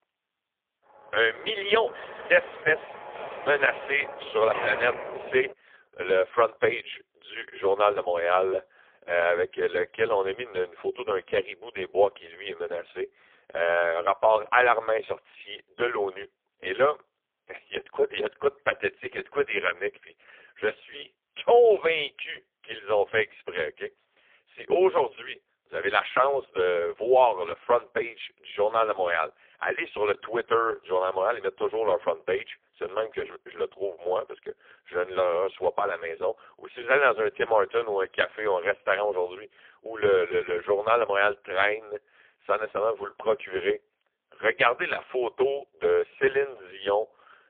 un million d'espèces menacées sur la planète, c'est le front page du journal de Montréal. Euh, avec lequel on a mis une, une photo d'un caribou des bois qui, lui, est menacé. Un euh, rapport alarmant sorti de l'ONU. Et là, il y, a de quoi de, il y a de quoi de pathétique, il y a de quoi d'ironique. Je suis convaincu qu'ils ont fait exprès. Okay? Si aujourd'hui, vous avez la chance de voir le front page du Journal de Montréal. Allez sur le Twitter du Journal de Montréal, ils mettent toujours leur front page. C'est de même que je, je le trouve moi parce que je ne le reçois pas à la maison. Ou si vous allez dans un Tim Hortons ou un café, ou un restaurant aujourd'hui où le, le, le Journal de Montréal traîne, sans nécessairement vous le procurer, regardez la photo de Céline Dion euh,